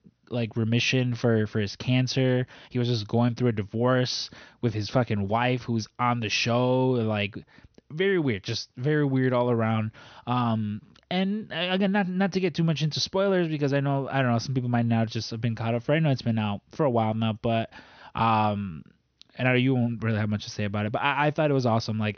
like remission for for his cancer he was just going through a divorce with his fucking wife who's on the show like very weird, just very weird all around. Um, and again, not not to get too much into spoilers because I know I don't know some people might not just have been caught up. For, I know it's been out for a while now, but um, and I you won't really have much to say about it. But I, I thought it was awesome.